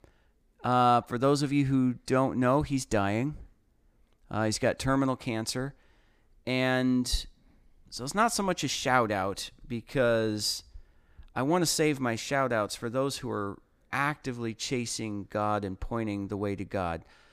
Uh, for those of you who don't know, he's dying, uh, he's got terminal cancer. And so it's not so much a shout out because. I want to save my shout outs for those who are actively chasing God and pointing the way to God.